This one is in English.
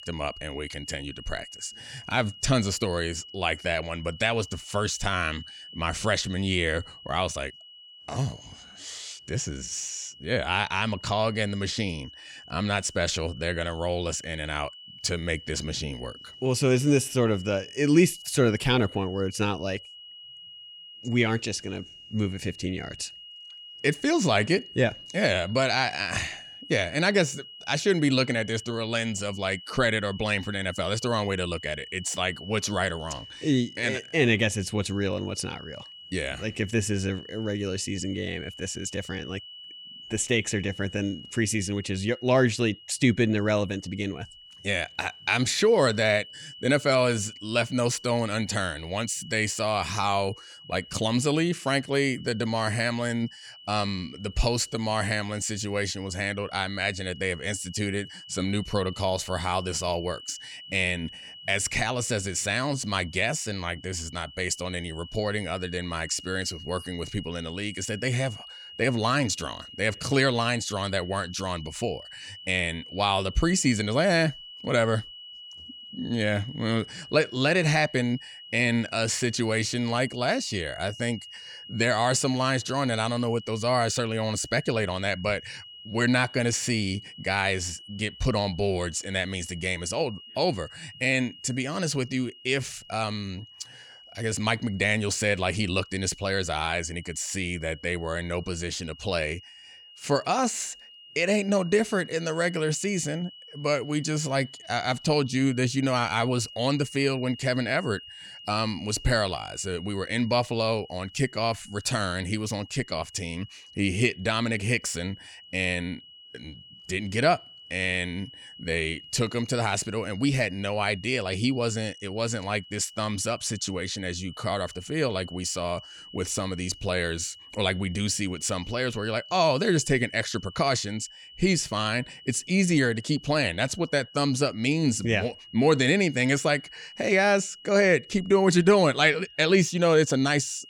him up and we continued to practice. I have tons of stories like that one, but that was the first time my freshman year where I was like, Oh, this is yeah, I, I'm a cog in the machine. I'm not special. They're gonna roll us in and out to make this machine work. Well, so isn't this sort of the at least sort of the counterpoint where it's not like we aren't just going to move at 15 yards. It feels like it. Yeah. Yeah. But I, I, yeah. And I guess I shouldn't be looking at this through a lens of like credit or blame for the NFL. That's the wrong way to look at it. It's like what's right or wrong. And, and I guess it's what's real and what's not real. Yeah. Like if this is a regular season game, if this is different, like the stakes are different than preseason, which is largely stupid and irrelevant to begin with. Yeah, I, I'm sure that the NFL has left no stone unturned. Once they saw how, like, clumsily, frankly, the Demar Hamlin, um, the post Demar Hamlin situation was handled, I imagine that they have instituted some new protocols for how this all works. And as callous as it sounds, my guess, and like this is not based on any reporting other than my experience with working with people in the league, is that they have they have lines drawn. They have clear lines drawn that weren't drawn before. And while the preseason is like, eh, Whatever, yeah. Let let it happen in a situation like last year. I think there are some lines drawn, and I don't know what those are. I certainly don't want to speculate on that. But we're not going to see guys get put on boards, and that means the game is old, over. And to be honest with you, if um, I guess Mike McDaniel said like he looked in his players' eyes and he could see that they were in no position to play for us. It ain't no different in the regular season, but we just like, I've told you this. You know, I was on the field when Kevin Everett um, was paralyzed. We were in Buffalo on kickoff return, he was on kickoff team. He hit Dominic Hickson and didn't get up. And they took him to the hospital, and we had no idea. Like, he wasn't, it wasn't like this thumbs up situation as you caught off the field, like we saw with some of these players, or like we do see with some players where you're like, oh, they're just taking extra precautions. He's fine. It's easier to keep playing. That's what that thumbs up means yeah. mo- more than anything. It's like, hey, guys, go ahead, keep doing what you're doing. Like, at least, you know, it's a nice